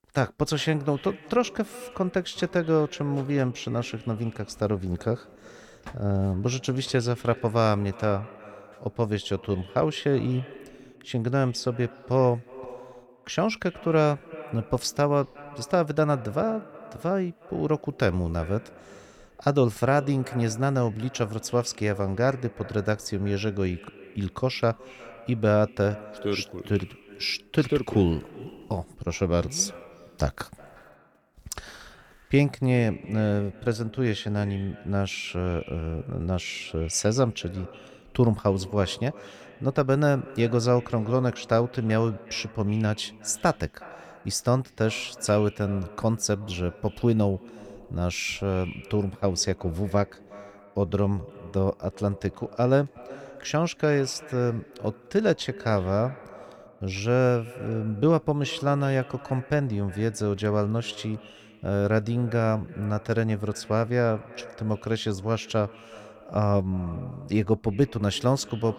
tak, po co sięgnął? To troszkę w kontekście tego, o czym mówiłem przy naszych nowinkach, starowinkach, bo rzeczywiście zafrapowała mnie ta opowieść o Turmhausie i sięgnąłem sobie po książkę, która powstała, została wydana 2,5 dwa, dwa roku temu nawet. Adolf Rading, nieznane oblicza wrocławskiej awangardy pod redakcją Jerzego Il- Ilkosza i Beatę sztyrkul. Sztyr, sztyrkul. O, proszę bardzo. Tak. Pięknie e, prezentuje się na nim nasz, e, nasz sezam, czyli Turmhaus właśnie. Notabene jego zaokrąglone kształty miały przypominać statek i stąd też cały ten koncept, że popłynął nasz turmhaus jako wówak odrom do Atlantyku, ale książka jest o tyle ciekawa, że była pomyślana jako kompendium wiedzy o działalności Radinga na terenie Wrocławia, czy w tym okresie zwłaszcza jego pobytu na Śląsku, bo